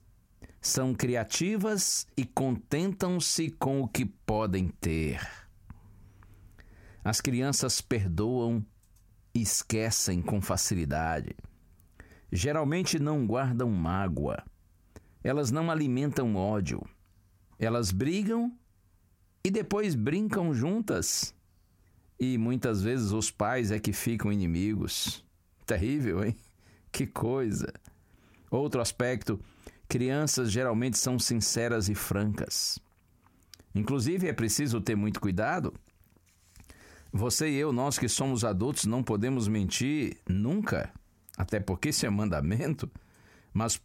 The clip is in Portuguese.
São criativas e contentam-se com o que podem ter. As crianças perdoam e esquecem com facilidade. Geralmente não guardam mágoa. Elas não alimentam ódio. Elas brigam e depois brincam juntas. E muitas vezes os pais é que ficam inimigos. Terrível, hein? Que coisa! Outro aspecto: crianças geralmente são sinceras e francas. Inclusive é preciso ter muito cuidado. Você e eu, nós que somos adultos, não podemos mentir nunca, até porque isso é mandamento, mas